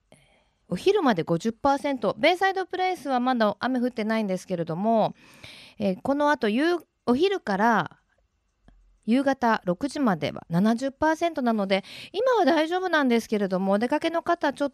お昼まで50%ベイサイドプレイスはまだ雨降ってないんですけれどもえこの後夕お昼から夕方6時までは70%なので今は大丈夫なんですけれどもお出かけの方ちょ